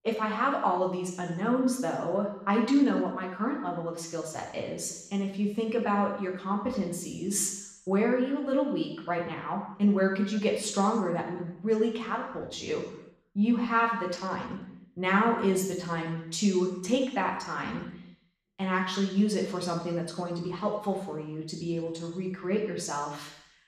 If I have all of these unknowns though, I do know what my current level of skill set is. And if you think about your competencies, where are you a little weak right now? And where could you get stronger that would really catapult you? You have the time. Now is the time to take that time and actually use it for something that's going to be helpful for you to be able to recreate yourself